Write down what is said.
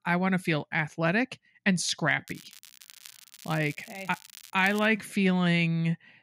I want to feel athletic and scrappy. Like okay. I, I like feeling.